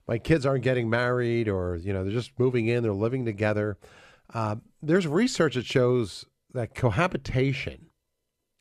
my kids aren't getting married or you know they're just moving in they're living together uh, there's research that shows that cohabitation